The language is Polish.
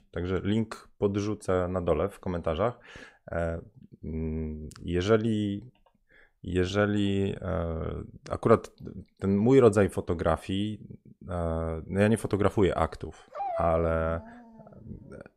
także link podrzucę na dole w komentarzach. E, jeżeli jeżeli e, akurat ten mój rodzaj fotografii, e, no ja nie fotografuję aktów ale